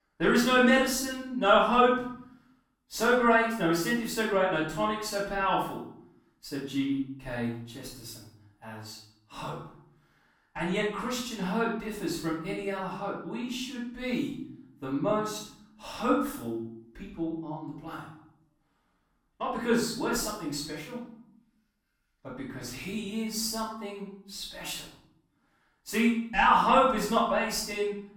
There is no medicine, no hope so great, no incentive so great, no tonic so powerful," said G.K. Chesterton as hope and yet christian hope differs from any other hope we should be the most hopeful people on the planet not because we're something special but because he is something special see our hope is not based in